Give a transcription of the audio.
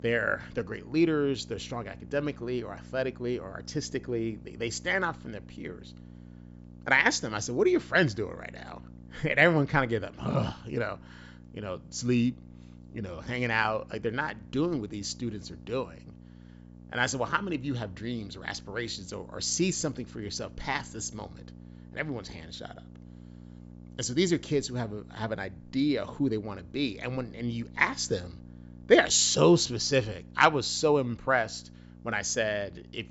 they're they're great leaders. They're strong academically or athletically or artistically. They, they stand out from their peers. And I asked them, I said, "What are your friends doing right now?" And everyone kind of gave them, Ugh, you know, you know, sleep. You know, hanging out like they're not doing what these students are doing, and I said, "Well, how many of you have dreams or aspirations or, or see something for yourself past this moment?" And everyone's hand shot up, and so these are kids who have a, have an idea who they want to be, and when and you ask them, they are so specific. I was so impressed when I said, "If